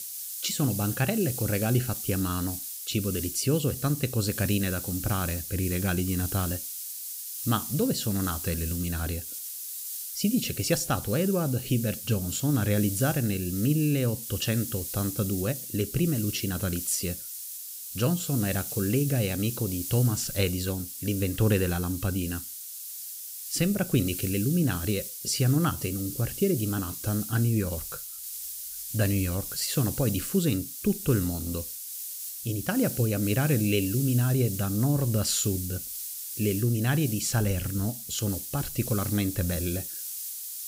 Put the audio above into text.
Ci sono bancarelle con regali fatti a mano, cibo delizioso e tante cose carine da comprare per i regali di Natale. Ma dove sono nate le luminarie? Si dice che sia stato Edward Hibert Johnson a realizzare nel 1882 le prime luci natalizie. Johnson era collega e amico di Thomas Edison, l'inventore della lampadina. Sembra quindi che le luminarie siano nate in un quartiere di Manhattan a New York. Da New York si sono poi diffuse in tutto il mondo. In Italia puoi ammirare le luminarie da nord a sud. Le luminarie di Salerno sono particolarmente belle.